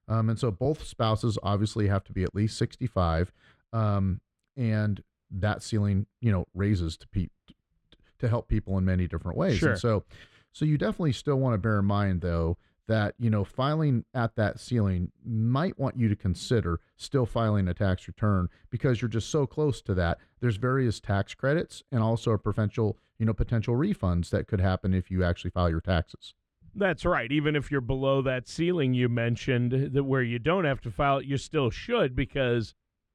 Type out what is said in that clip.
Um, and so both spouses obviously have to be at least 65, um, and that ceiling, you know raises to pe- to help people in many different ways. Sure. And so so you definitely still want to bear in mind though, that you know filing at that ceiling might want you to consider still filing a tax return because you're just so close to that there's various tax credits and also a potential you know potential refunds that could happen if you actually file your taxes. That's right. Even if you're below that ceiling you mentioned that where you don't have to file you still should because